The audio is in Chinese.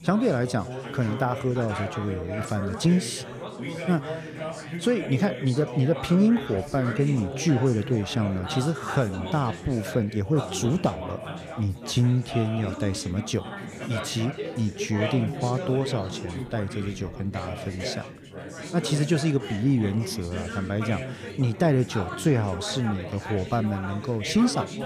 相对来讲，可能大家喝到的时候就会有一番的惊喜。那所以你看，你的你的平音伙伴跟你聚会的对象呢，其实很大部分也会主导了你今天要带什么酒，以及你决定花多少钱带这支酒跟大家分享。那其实就是一个比例原则了。坦白讲，你带的酒最好是你的伙伴们能够欣赏